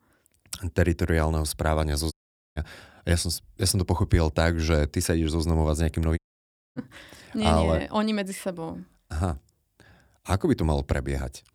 Teritoriálneho správania, zoznamovania. Ja som, ja som, to pochopil tak, že ty sa ideš zoznamovať s nejakým novým nie, ale... nie, oni medzi sebou. Aha. ako by to malo prebiehať?